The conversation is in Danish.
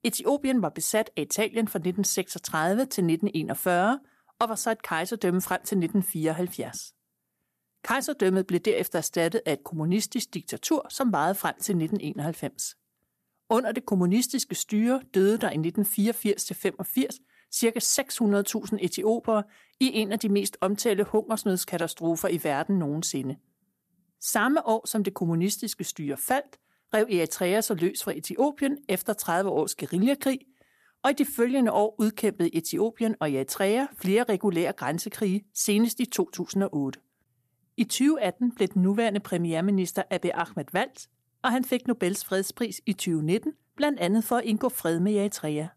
Etiopien var besat af Italien fra 1936 til 1941 og var så et kejserdømme frem til 1974. Kejserdømmet blev derefter erstattet af et kommunistisk diktatur, som varede frem til 1991. Under det kommunistiske styre døde der i 1984-85 ca. 600.000 etiopere i en af de mest omtalte hungersnødskatastrofer i verden nogensinde. Samme år som det kommunistiske styre faldt, rev Eritrea sig løs fra Etiopien efter 30 års guerillakrig, og i de følgende år udkæmpede Etiopien og Eritrea flere regulære grænsekrige senest i 2008. I 2018 blev den nuværende premierminister Abiy Ahmed valgt, og han fik Nobels fredspris i 2019, blandt andet for at indgå fred med Eritrea.